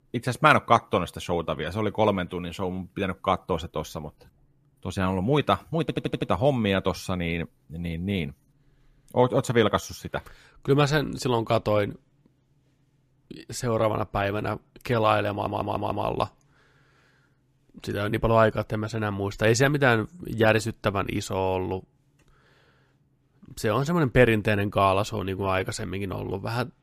itse asiassa mä en ole katsonut sitä showta vielä. se oli kolmen tunnin show, mun on pitänyt katsoa se tuossa, mutta tosiaan on ollut muita, muita hommia tuossa, niin niin. niin. Oletko vilkassut sitä? Kyllä mä sen silloin katoin seuraavana päivänä kelailemalla. Sitä on niin paljon aikaa, että en mä sen enää muista. Ei se mitään järisyttävän iso ollut se on semmoinen perinteinen kaala, se on niin kuin aikaisemminkin ollut vähän